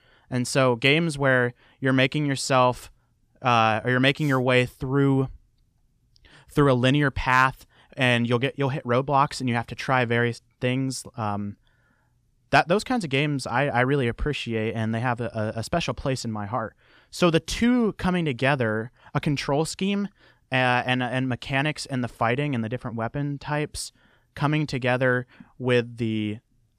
And so games where you're making yourself uh, or you're making your way through through a linear path, and you'll get you'll hit roadblocks, and you have to try various things. Um, that, those kinds of games, I, I really appreciate, and they have a, a special place in my heart. So the two coming together—a control scheme uh, and, and mechanics, and the fighting, and the different weapon types—coming together with the